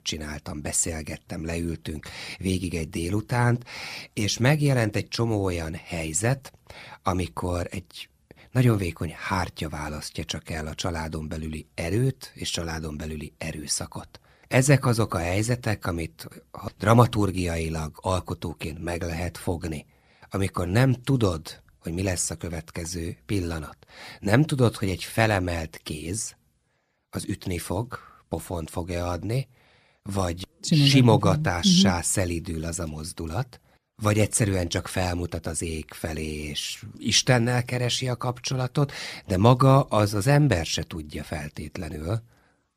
csináltam, beszélgettem, leültünk végig egy délutánt, és megjelent egy csomó olyan helyzet, amikor egy nagyon vékony hátja választja csak el a családon belüli erőt és családon belüli erőszakot. Ezek azok a helyzetek, amit ha dramaturgiailag, alkotóként meg lehet fogni, amikor nem tudod, hogy mi lesz a következő pillanat. Nem tudod, hogy egy felemelt kéz az ütni fog, pofont fog-e adni, vagy simogatássá szelidül az a mozdulat, vagy egyszerűen csak felmutat az ég felé és Istennel keresi a kapcsolatot, de maga az az ember se tudja feltétlenül.